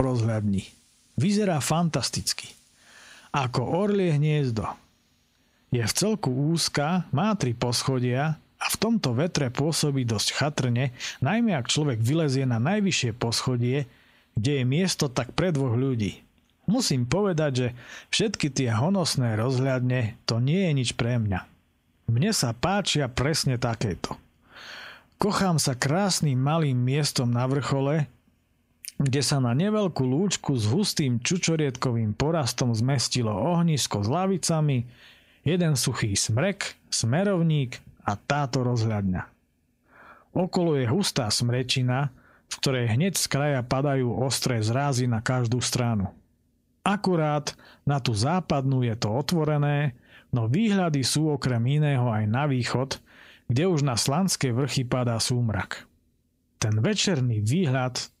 rozhľadni. Vyzerá fantasticky. Ako orlie hniezdo. Je v celku úzka, má tri poschodia a v tomto vetre pôsobí dosť chatrne, najmä ak človek vylezie na najvyššie poschodie, kde je miesto tak pre dvoch ľudí. Musím povedať, že všetky tie honosné rozhľadne to nie je nič pre mňa. Mne sa páčia presne takéto. Kochám sa krásnym malým miestom na vrchole, kde sa na neveľkú lúčku s hustým čučoriedkovým porastom zmestilo ohnisko s lavicami, jeden suchý smrek, smerovník a táto rozhľadňa. Okolo je hustá smrečina, v ktorej hneď z kraja padajú ostré zrázy na každú stranu. Akurát na tú západnú je to otvorené, no výhľady sú okrem iného aj na východ, kde už na slanské vrchy padá súmrak ten večerný výhľad,